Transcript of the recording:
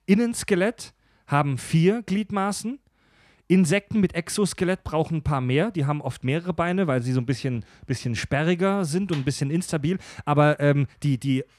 Innenskelett haben vier Gliedmaßen. Insekten mit Exoskelett brauchen ein paar mehr. Die haben oft mehrere Beine, weil sie so ein bisschen, bisschen sperriger sind und ein bisschen instabil. Aber ähm, die, die